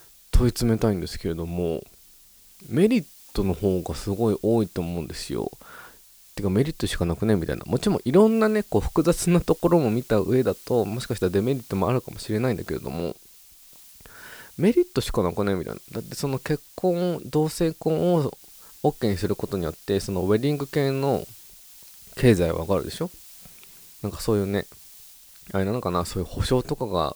いい詰めたいんですけれどもメリットの方がすごい多いと思うんですよ。てかメリットしかなくねみたいな。もちろんいろんなね、こう複雑なところも見た上だと、もしかしたらデメリットもあるかもしれないんだけれども、メリットしかなくねみたいな。だってその結婚、同性婚を OK にすることによって、そのウェディング系の経済は上がるでしょなんかそういうね、あれなのかな、そういう保証とかが。